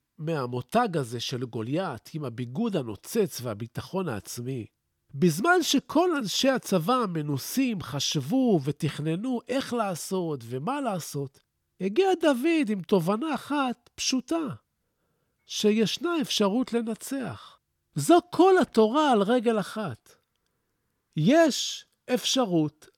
מהמותג הזה של גוליית עם הביגוד הנוצץ והביטחון העצמי, בזמן שכל אנשי הצבא מנוסים, חשבו ותכננו איך לעשות ומה לעשות, הגיע דוד עם תובנה אחת פשוטה, שישנה אפשרות לנצח. זו כל התורה על רגל אחת. יש אפשרות